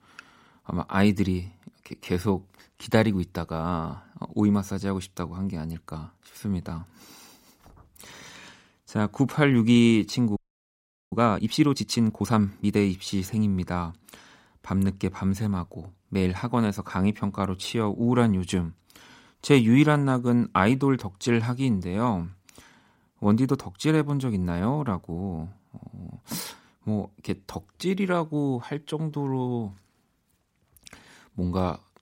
아마 아이들이 이렇 계속 기다리고 있다가 오이 마사지 하고 싶다고 한게 아닐까 싶습니다. 자9862 친구가 입시로 지친 고3 미대 입시생입니다. 밤늦게 밤샘하고 매일 학원에서 강의평가로 치여 우울한 요즘. 제 유일한 낙은 아이돌 덕질하기인데요. 원디도 덕질해본 적 있나요? 라고. 뭐 이렇게 덕질이라고 할 정도로 뭔가